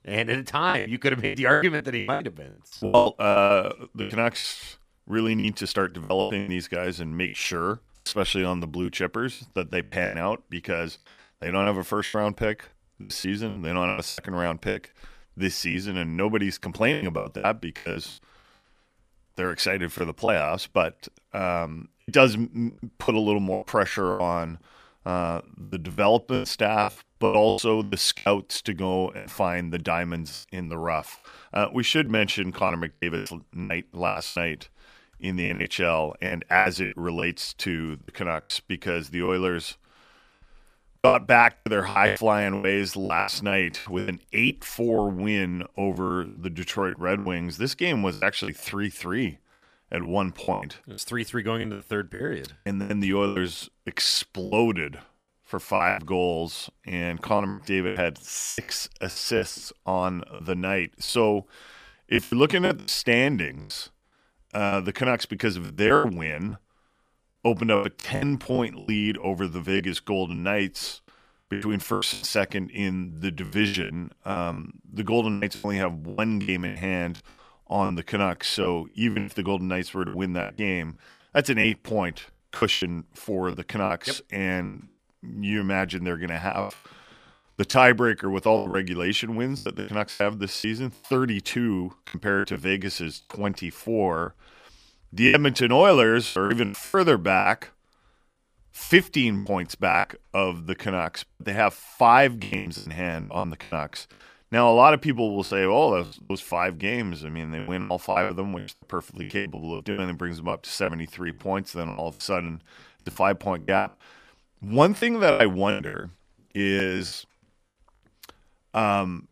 and at a time you could have made the argument that he might have been. So. Well, uh, the Canucks really need to start developing these guys and make sure, especially on the Blue Chippers, that they pan out because they don't have a first round pick this season. They don't have a second round pick. This season, and nobody's complaining about that because they're excited for the playoffs. But um, it does m- put a little more pressure on uh, the development staff, but also the scouts to go and find the diamonds in the rough. Uh, we should mention Connor McDavid's l- night last night in the NHL and as it relates to the Canucks, because the Oilers. Got back to their high flying ways last night with an 8 4 win over the Detroit Red Wings. This game was actually 3 3 at one point. It was 3 3 going into the third period. And then the Oilers exploded for five goals, and Connor McDavid had six assists on the night. So if you're looking at the standings, uh, the Canucks, because of their win, Opened up a 10 point lead over the Vegas Golden Knights between first and second in the division. Um, the Golden Knights only have one game in hand on the Canucks. So even if the Golden Knights were to win that game, that's an eight point cushion for the Canucks. Yep. And you imagine they're going to have the tiebreaker with all the regulation wins that the Canucks have this season 32 compared to Vegas's 24. The Edmonton Oilers are even further back, fifteen points back of the Canucks, but they have five games in hand on the Canucks. Now, a lot of people will say, "Oh, those, those five games. I mean, they win all five of them, which they're perfectly capable of doing. It brings them up to seventy-three points. Then all of a sudden, it's a five-point gap." One thing that I wonder is, um.